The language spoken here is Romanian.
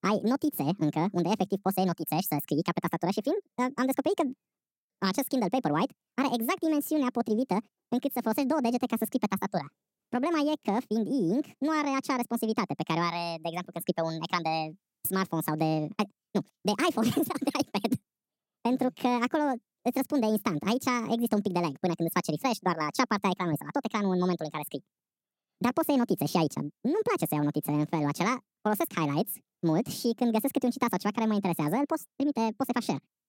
Ai notițe încă, unde efectiv poți să iei notițe și să scrii ca pe tastatură și fiind, am descoperit că acest Kindle Paperwhite are exact dimensiunea potrivită încât să folosești două degete ca să scrii pe tastatură. Problema e că fiind e-ink nu are acea responsivitate pe care o are, de exemplu, când scrii pe un ecran de smartphone sau de, nu, de iPhone sau de iPad. Pentru că acolo îți răspunde instant. Aici există un pic de lag, până când îți face refresh, doar la cea parte a ecranului sau la tot ecranul în momentul în care scrii. Dar poți să iei notițe și aici. Nu-mi place să iau notițe în felul acela. Folosesc highlights mult și când găsesc câte un citat sau ceva care mă interesează, îl poți trimite, poți să-i faci share.